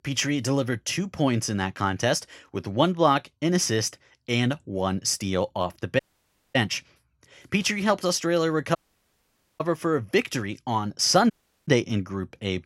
Petrie delivered two points in that contest with one block, an assist, and one steal off the bench. Petrie helped Australia recover for a victory on Sunday in Group A